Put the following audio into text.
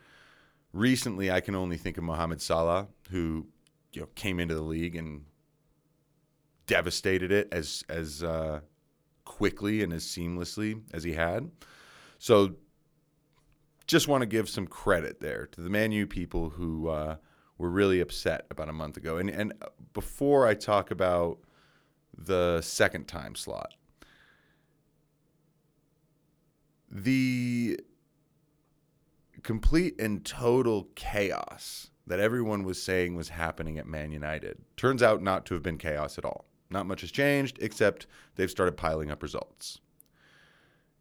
recently I can only think of Mohamed Salah, who you know came into the league and devastated it as as uh, quickly and as seamlessly as he had. So, just want to give some credit there to the Man U people who uh, were really upset about a month ago. And, and before I talk about the second time slot. The complete and total chaos that everyone was saying was happening at Man United turns out not to have been chaos at all. Not much has changed, except they've started piling up results.